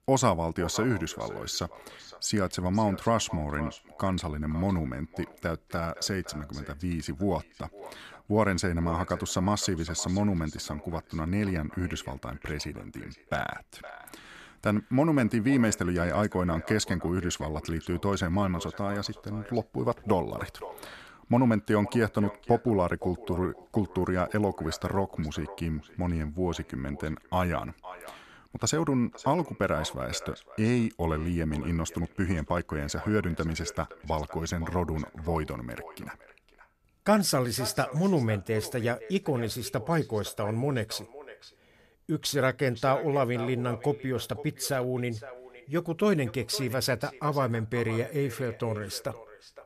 osavaltiossa Yhdysvalloissa sijaitseva Mount Rushmoren kansallinen monumentti täyttää 75 vuotta. Vuoren seinämään hakatussa massiivisessa monumentissa on kuvattuna neljän Yhdysvaltain presidentin päät. Tämän monumentin viimeistely jäi aikoinaan kesken, kun Yhdysvallat liittyy toiseen maailmansotaan ja sitten loppuivat dollarit. Monumentti on kiehtonut populaarikulttuuria elokuvista rockmusiikkiin monien vuosikymmenten ajan mutta seudun alkuperäisväestö ei ole liiemmin innostunut pyhien paikkojensa hyödyntämisestä valkoisen rodun voitonmerkkinä. Kansallisista monumenteista ja ikonisista paikoista on moneksi. Yksi rakentaa Olavin linnan kopiosta pizzauunin, joku toinen keksii väsätä avaimenperiä Eiffeltornista.